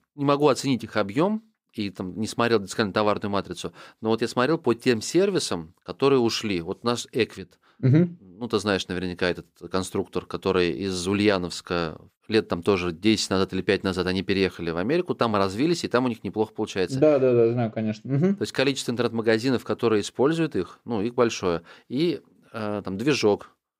Не могу оценить их объем и там не смотрел дискальную товарную матрицу, но вот я смотрел по тем сервисам, которые ушли, вот наш Эквит, угу. ну ты знаешь наверняка этот конструктор, который из Ульяновска Лет там тоже, 10 назад или пять назад, они переехали в Америку, там развились, и там у них неплохо получается. Да, да, да, знаю, конечно. Угу. То есть количество интернет-магазинов, которые используют их, ну, их большое. И э, там движок